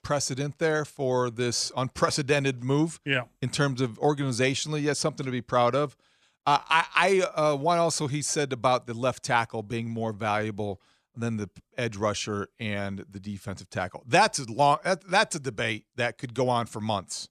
precedent there for this unprecedented move. Yeah. In terms of organizationally, yes, yeah, something to be proud of. Uh, I, I uh, one also he said about the left tackle being more valuable than the edge rusher and the defensive tackle. That's a long, that, That's a debate that could go on for months,